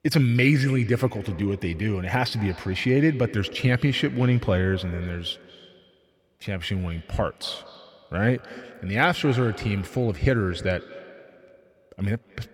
it's amazingly difficult to do what they do and it has to be appreciated but there's championship winning players and then there's championship winning parts right and the astros are a team full of hitters that i mean it's